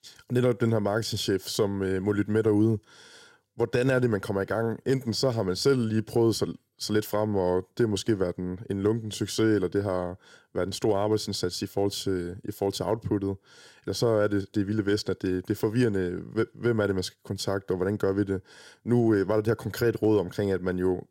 Og netop den her markedschef, som øh, må lytte med derude. hvordan er det, man kommer i gang? Enten så har man selv lige prøvet sig... Så lidt frem, og det har måske været en, en lunken succes, eller det har været en stor arbejdsindsats i forhold til, i forhold til outputtet. Eller så er det det vilde vesten at det er forvirrende. Hvem er det, man skal kontakte, og hvordan gør vi det? Nu øh, var der det her konkret råd omkring, at man jo